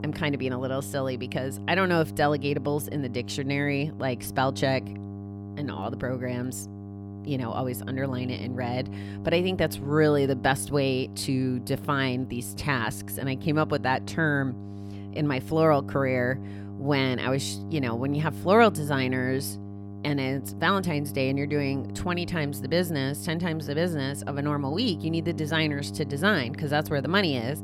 I'm kind of being a little silly because I don't know if delegatables in the dictionary, like spell check and all the programs you know always underline it in red but i think that's really the best way to define these tasks and i came up with that term in my floral career when i was you know when you have floral designers and it's valentine's day and you're doing 20 times the business 10 times the business of a normal week you need the designers to design cuz that's where the money is